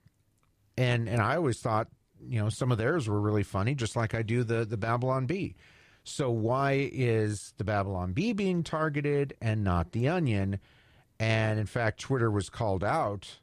and and I always thought you know some of theirs were really funny, just like I do the the Babylon bee. So why is the Babylon bee being targeted and not the onion? And in fact Twitter was called out